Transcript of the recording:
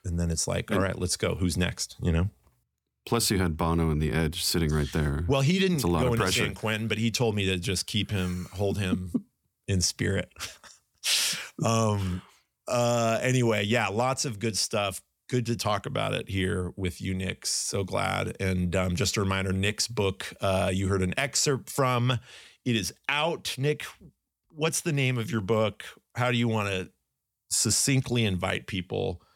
and then it's like all right let's go who's next you know Plus, you had Bono in The Edge sitting right there. Well, he didn't a lot go of Quentin, but he told me to just keep him, hold him in spirit. um. Uh. Anyway, yeah, lots of good stuff. Good to talk about it here with you, Nick. So glad. And um, just a reminder, Nick's book. Uh, you heard an excerpt from. It is out, Nick. What's the name of your book? How do you want to succinctly invite people